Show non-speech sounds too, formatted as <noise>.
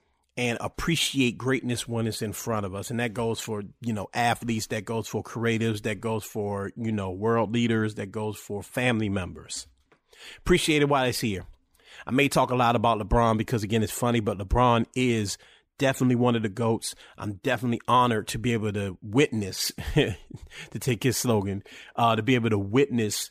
and appreciate greatness when it's in front of us and that goes for you know athletes that goes for creatives that goes for you know world leaders that goes for family members appreciate it while it's here i may talk a lot about lebron because again it's funny but lebron is Definitely one of the GOATs. I'm definitely honored to be able to witness <laughs> to take his slogan. Uh to be able to witness